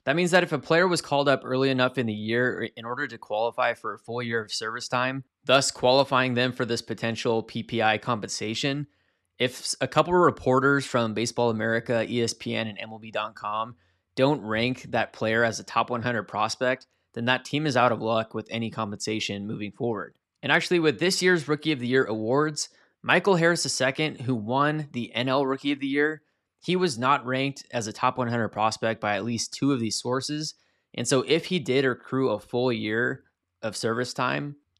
That means that if a player was called up early enough in the year in order to qualify for a full year of service time, thus qualifying them for this potential ppi compensation if a couple of reporters from baseball america espn and mlb.com don't rank that player as a top 100 prospect then that team is out of luck with any compensation moving forward and actually with this year's rookie of the year awards michael harris ii who won the nl rookie of the year he was not ranked as a top 100 prospect by at least two of these sources and so if he did accrue a full year of service time